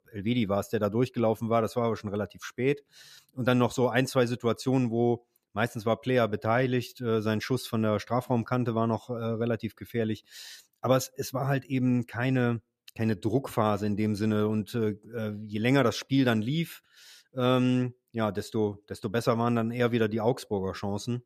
Elvedi war es, der da durchgelaufen war. Das war aber schon relativ spät und dann noch so ein zwei Situationen, wo meistens war Player beteiligt, äh, sein Schuss von der Strafraumkante war noch äh, relativ gefährlich, aber es, es war halt eben keine keine Druckphase in dem Sinne und äh, je länger das Spiel dann lief, ähm, ja desto desto besser waren dann eher wieder die Augsburger Chancen.